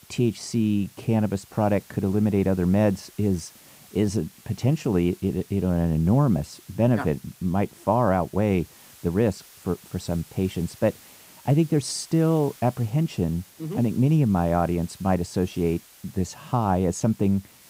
THC cannabis product could eliminate other meds is is potentially you know an enormous benefit yeah. might far outweigh the risk for for some patients but I think there's still apprehension mm-hmm. I think many of my audience might associate this high as something